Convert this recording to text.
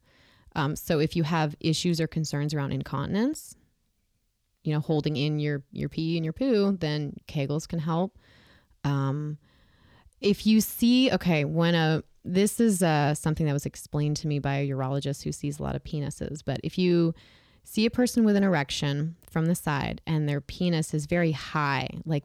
Um, so if you have issues or concerns around incontinence, you know, holding in your your pee and your poo, then Kegels can help. um If you see okay when a this is uh, something that was explained to me by a urologist who sees a lot of penises. But if you see a person with an erection from the side and their penis is very high,